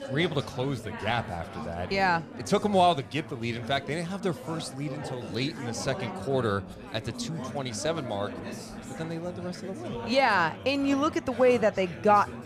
we're able to close the gap after that. Yeah. It took them a while to get the lead. In fact, they didn't have their first lead until late in the second quarter at the two twenty seven mark, but then they led the rest of the way. Yeah. And you look at the way that they got